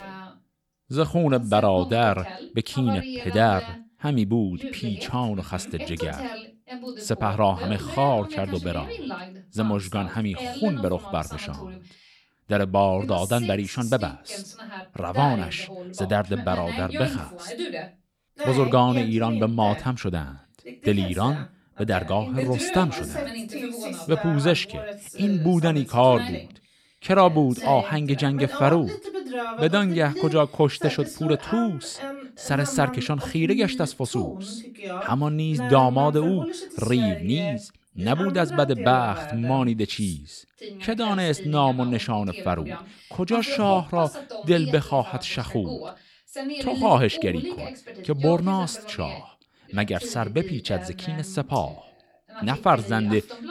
زخون برادر به کین پدر همی بود پیچان و خست جگر سپه را همه خار کرد و براند زمجگان همی خون به رخ برفشاند در بار دادن بر ایشان ببست روانش ز درد برادر بخست بزرگان ایران به ماتم شدند دل ایران به درگاه رستم شدند و پوزش که این بودنی کار بود کرا بود آهنگ جنگ فرود به دنگه کجا کشته شد پور توس سر سرکشان خیره گشت از فصوص همان نیز داماد او ریو نیز نبود از بد بخت مانیده چیز که دانست نام و نشان فرود کجا شاه را دل بخواهد شخود تو خواهش گری کن که برناست شاه مگر سر بپیچد زکین سپاه نه فرزند